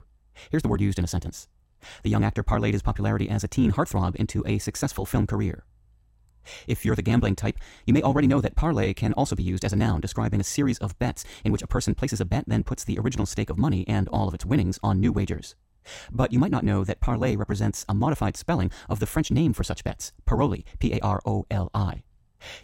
here's the word used in a sentence the young actor parlayed his popularity as a teen heartthrob into a successful film career if you're the gambling type you may already know that parlay can also be used as a noun describing a series of bets in which a person places a bet then puts the original stake of money and all of its winnings on new wagers. But you might not know that parlay represents a modified spelling of the French name for such bets, paroli, P-A-R-O-L-I.